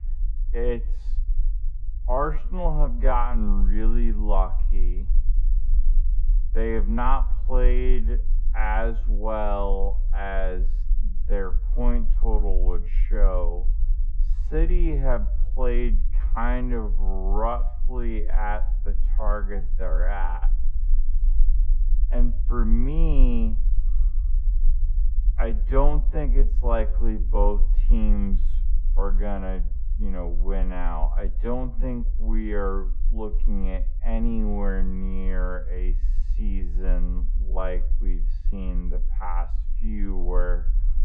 It's. Arsenal have gotten really lucky. They have not played as well as their point total would show. City have played kind of roughly at the target they're at. And for me, I don't think it's likely both teams are going to, you know, win out. I don't think we are looking at anywhere near a season like we've seen the past few where